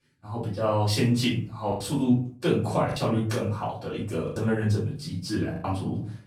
，然后比较先进，然后速度更快、效率更好的一个身份认证的机制，来帮助